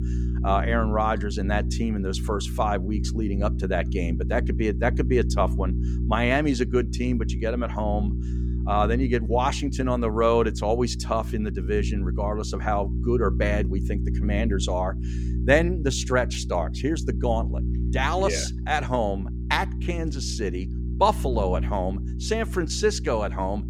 uh, Aaron Rodgers and that team in those first five weeks leading up to that game, but that could be a, that could be a tough one. Miami's a good team, but you get them at home. Uh, then you get Washington on the road. It's always tough in the division, regardless of how good or bad we think the Commanders are. Then the stretch starts. Here's the gauntlet: Dallas yeah. at home, at Kansas City, Buffalo at home, San Francisco at home.